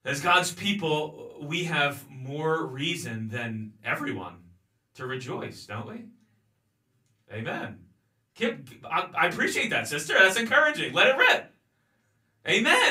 As God's people, we have more reason than everyone to rejoice, don't we? Amen. I appreciate that, sister. That's encouraging. Let it rip.